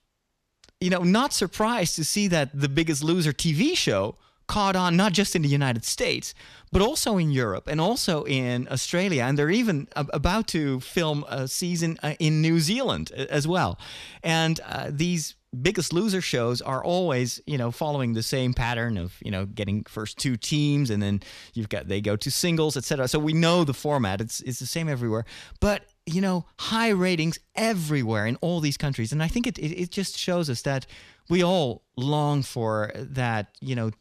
you know, not surprised to see that the Biggest Loser TV show caught on not just in the United States but also in Europe and also in Australia and they're even about to film a season in New Zealand as well and uh, these biggest loser shows are always you know following the same pattern of you know getting first two teams and then you've got they go to singles etc so we know the format it's it's the same everywhere but you know high ratings everywhere in all these countries and i think it it just shows us that we all long for that you know